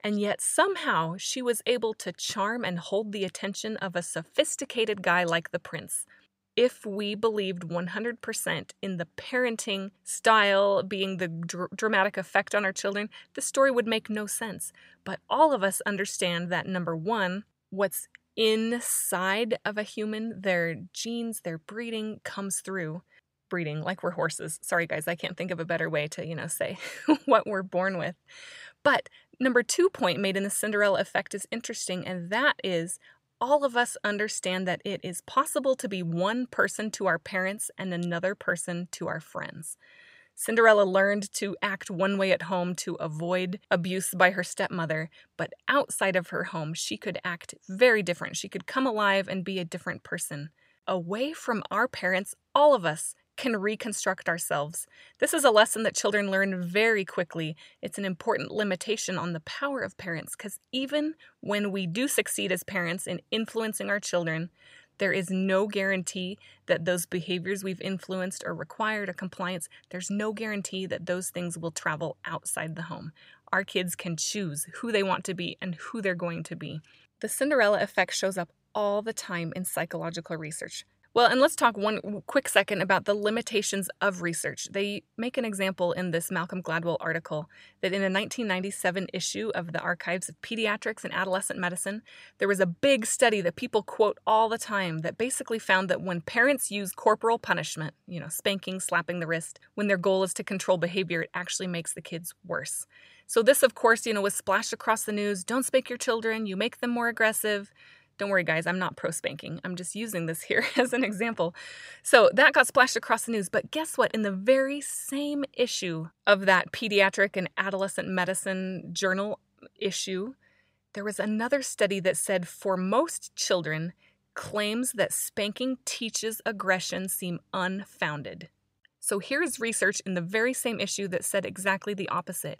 And yet somehow she was able to charm and hold the attention of a sophisticated guy like the prince if we believed 100% in the parenting style being the dr- dramatic effect on our children the story would make no sense but all of us understand that number 1 what's inside of a human their genes their breeding comes through breeding like we're horses sorry guys i can't think of a better way to you know say what we're born with but number 2 point made in the cinderella effect is interesting and that is all of us understand that it is possible to be one person to our parents and another person to our friends. Cinderella learned to act one way at home to avoid abuse by her stepmother, but outside of her home, she could act very different. She could come alive and be a different person. Away from our parents, all of us. Can reconstruct ourselves. This is a lesson that children learn very quickly. It's an important limitation on the power of parents because even when we do succeed as parents in influencing our children, there is no guarantee that those behaviors we've influenced are required or required a compliance, there's no guarantee that those things will travel outside the home. Our kids can choose who they want to be and who they're going to be. The Cinderella effect shows up all the time in psychological research. Well, and let's talk one quick second about the limitations of research. They make an example in this Malcolm Gladwell article that in a 1997 issue of the Archives of Pediatrics and Adolescent Medicine, there was a big study that people quote all the time that basically found that when parents use corporal punishment, you know, spanking, slapping the wrist, when their goal is to control behavior, it actually makes the kids worse. So, this, of course, you know, was splashed across the news. Don't spank your children, you make them more aggressive. Don't worry, guys, I'm not pro spanking. I'm just using this here as an example. So that got splashed across the news. But guess what? In the very same issue of that pediatric and adolescent medicine journal issue, there was another study that said for most children, claims that spanking teaches aggression seem unfounded. So here's research in the very same issue that said exactly the